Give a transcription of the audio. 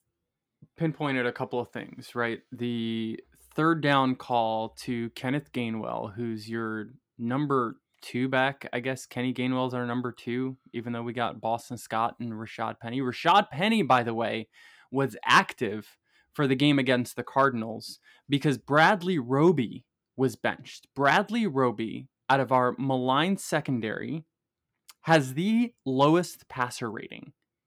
pinpointed a couple of things, right? The third down call to Kenneth Gainwell, who's your number two back. I guess Kenny Gainwell's our number two, even though we got Boston Scott and Rashad Penny. Rashad Penny, by the way, was active for the game against the Cardinals because Bradley Roby was benched. Bradley Roby, out of our maligned secondary, has the lowest passer rating.